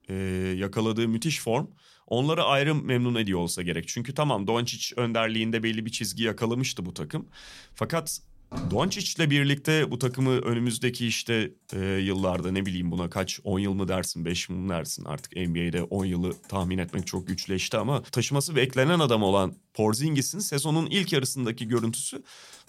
e, yakaladığı müthiş form, onları ayrı memnun ediyor olsa gerek. Çünkü tamam, Doncic önderliğinde belli bir çizgi yakalamıştı bu takım. Fakat Doncic'le birlikte bu takımı önümüzdeki işte e, yıllarda ne bileyim buna kaç 10 yıl mı dersin 5 mı dersin artık NBA'de 10 yılı tahmin etmek çok güçleşti ama taşıması beklenen adam olan Porzingis'in sezonun ilk yarısındaki görüntüsü